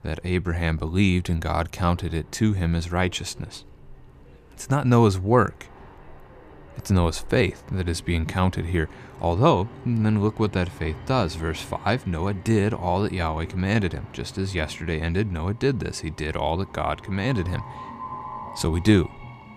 that Abraham believed and God counted it to him as righteousness. It's not Noah's work. It's Noah's faith that is being counted here. Although, then look what that faith does. Verse 5 Noah did all that Yahweh commanded him. Just as yesterday ended, Noah did this. He did all that God commanded him. So we do.